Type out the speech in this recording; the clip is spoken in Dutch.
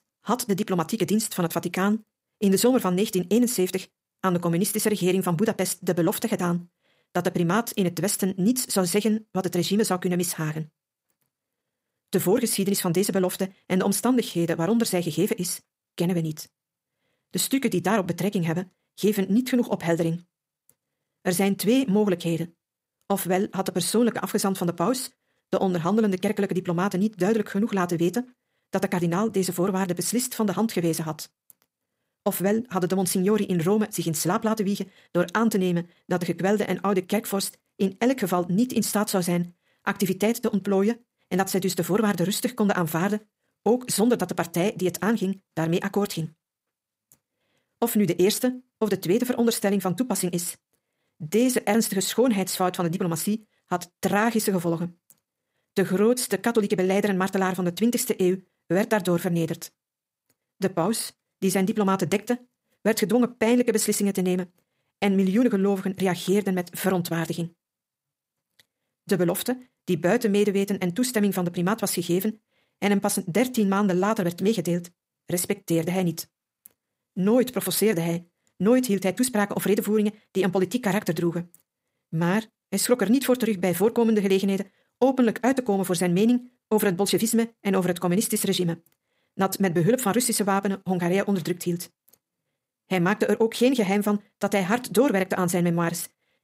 had de diplomatieke dienst van het Vaticaan in de zomer van 1971 aan de communistische regering van Budapest de belofte gedaan dat de primaat in het Westen niets zou zeggen. Wat het regime zou kunnen mishagen. De voorgeschiedenis van deze belofte en de omstandigheden waaronder zij gegeven is, kennen we niet. De stukken die daarop betrekking hebben, geven niet genoeg opheldering. Er zijn twee mogelijkheden. Ofwel had de persoonlijke afgezant van de paus de onderhandelende kerkelijke diplomaten niet duidelijk genoeg laten weten. Dat de kardinaal deze voorwaarden beslist van de hand gewezen had. Ofwel hadden de monsignori in Rome zich in slaap laten wiegen, door aan te nemen dat de gekwelde en oude kerkvorst in elk geval niet in staat zou zijn activiteit te ontplooien en dat zij dus de voorwaarden rustig konden aanvaarden, ook zonder dat de partij die het aanging daarmee akkoord ging. Of nu de eerste. Of de tweede veronderstelling van toepassing is. Deze ernstige schoonheidsfout van de diplomatie had tragische gevolgen. De grootste katholieke beleider en martelaar van de 20ste eeuw werd daardoor vernederd. De paus, die zijn diplomaten dekte, werd gedwongen pijnlijke beslissingen te nemen en miljoenen gelovigen reageerden met verontwaardiging. De belofte die buiten medeweten en toestemming van de primaat was gegeven, en hem pas dertien maanden later werd meegedeeld, respecteerde hij niet. Nooit professeerde hij, nooit hield hij toespraken of redenvoeringen die een politiek karakter droegen. Maar hij schrok er niet voor terug bij voorkomende gelegenheden, openlijk uit te komen voor zijn mening over het bolschevisme en over het communistisch regime. Dat met behulp van Russische wapenen Hongarije onderdrukt hield. Hij maakte er ook geen geheim van dat hij hard doorwerkte aan zijn memoires